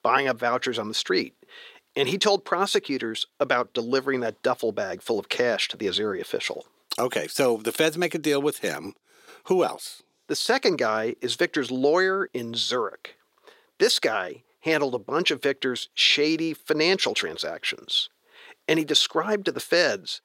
buying up vouchers on the street, and he told prosecutors about delivering that duffel bag full of cash to the Azeri official. Okay, so the feds make a deal with him. Who else? The second guy is Victor's lawyer in Zurich. This guy handled a bunch of Victor's shady financial transactions. And he described to the feds